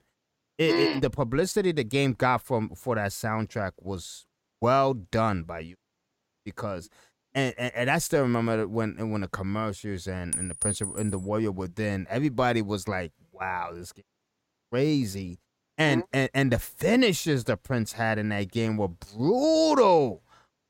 It, it, the publicity the game got from for that soundtrack was well done by you, because and and, and I still remember when when the commercials and and the principal and the Warrior Within everybody was like, "Wow, this game is crazy." And, and, and the finishes the prince had in that game were brutal,